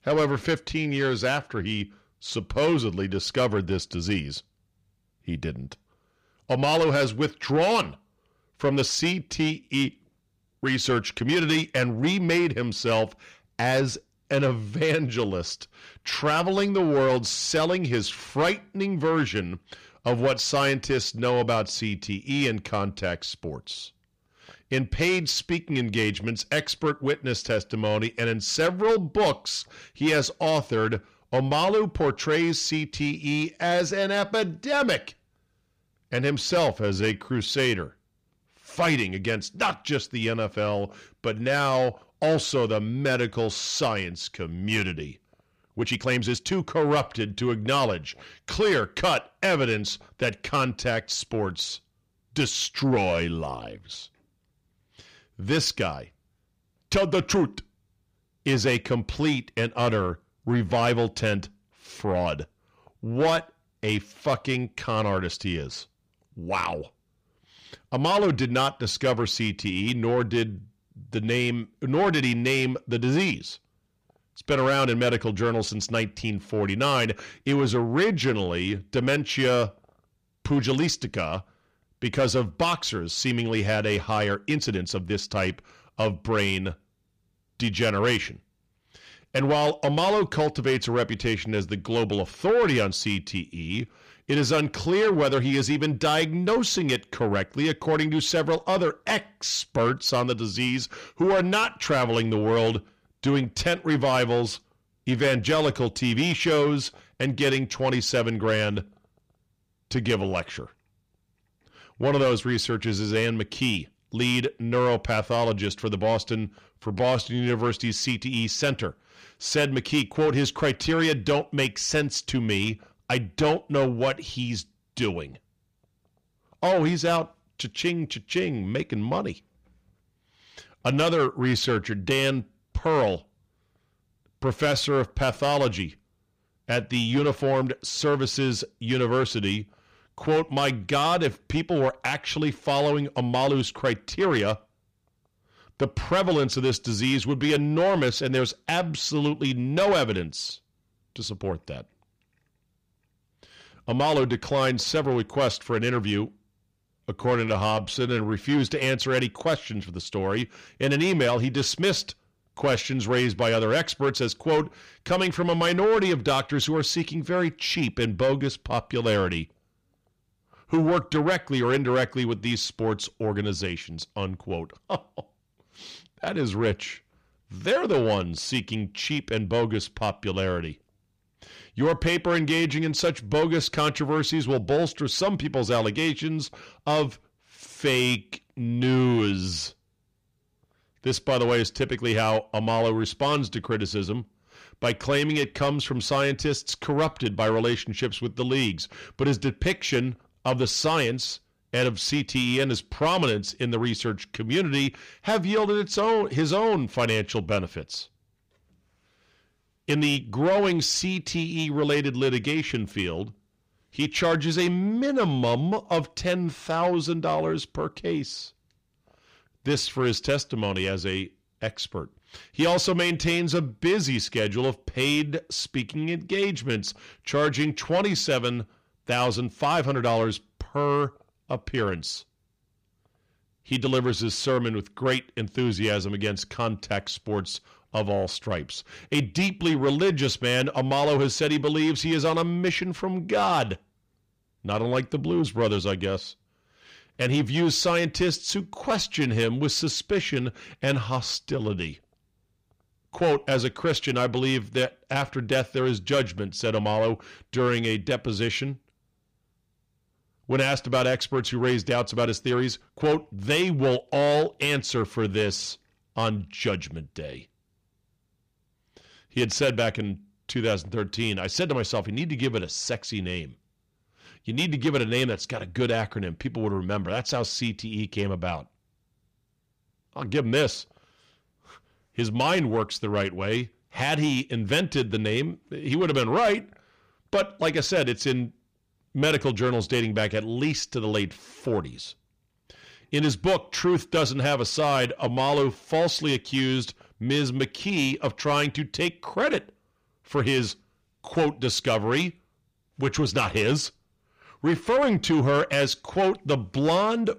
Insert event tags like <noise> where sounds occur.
However, 15 years after he supposedly discovered this disease, he didn't. Amalu has withdrawn. From the CTE research community and remade himself as an evangelist, traveling the world selling his frightening version of what scientists know about CTE and contact sports. In paid speaking engagements, expert witness testimony, and in several books he has authored, Omalu portrays CTE as an epidemic and himself as a crusader. Fighting against not just the NFL, but now also the medical science community, which he claims is too corrupted to acknowledge clear cut evidence that contact sports destroy lives. This guy, tell the truth, is a complete and utter revival tent fraud. What a fucking con artist he is. Wow. Amalo did not discover CTE, nor did the name nor did he name the disease. It's been around in medical journals since 1949. It was originally dementia pugilistica because of boxers seemingly had a higher incidence of this type of brain degeneration. And while Amalo cultivates a reputation as the global authority on CTE. It is unclear whether he is even diagnosing it correctly. According to several other experts on the disease, who are not traveling the world doing tent revivals, evangelical TV shows, and getting twenty-seven grand to give a lecture. One of those researchers is Anne McKee, lead neuropathologist for the Boston for Boston University's CTE Center. Said McKee, "Quote his criteria don't make sense to me." I don't know what he's doing. Oh, he's out cha-ching, cha-ching, making money. Another researcher, Dan Pearl, professor of pathology at the Uniformed Services University, quote, My God, if people were actually following Amalu's criteria, the prevalence of this disease would be enormous, and there's absolutely no evidence to support that. Amalo declined several requests for an interview, according to Hobson, and refused to answer any questions for the story. In an email, he dismissed questions raised by other experts as, quote, coming from a minority of doctors who are seeking very cheap and bogus popularity, who work directly or indirectly with these sports organizations, unquote. <laughs> that is rich. They're the ones seeking cheap and bogus popularity. Your paper engaging in such bogus controversies will bolster some people's allegations of fake news. This, by the way, is typically how Amalo responds to criticism by claiming it comes from scientists corrupted by relationships with the leagues, but his depiction of the science and of CTE and his prominence in the research community have yielded its own, his own financial benefits. In the growing CTE related litigation field, he charges a minimum of $10,000 per case this for his testimony as a expert. He also maintains a busy schedule of paid speaking engagements, charging $27,500 per appearance. He delivers his sermon with great enthusiasm against Contact Sports of all stripes a deeply religious man amalo has said he believes he is on a mission from god not unlike the blues brothers i guess and he views scientists who question him with suspicion and hostility quote as a christian i believe that after death there is judgment said amalo during a deposition when asked about experts who raised doubts about his theories quote they will all answer for this on judgment day he had said back in 2013 i said to myself you need to give it a sexy name you need to give it a name that's got a good acronym people would remember that's how cte came about i'll give him this. his mind works the right way had he invented the name he would have been right but like i said it's in medical journals dating back at least to the late forties in his book truth doesn't have a side amalu falsely accused. Ms. McKee of trying to take credit for his quote discovery, which was not his, referring to her as quote the blonde